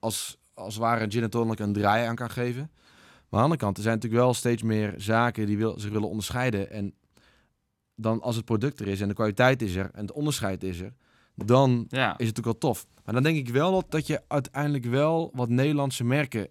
als, als ware een gin and tonic een draai aan kan geven. Maar aan de andere kant, er zijn natuurlijk wel steeds meer zaken die wil, zich willen onderscheiden. En dan als het product er is en de kwaliteit is er en het onderscheid is er, dan ja. is het natuurlijk wel tof. Maar dan denk ik wel dat, dat je uiteindelijk wel wat Nederlandse merken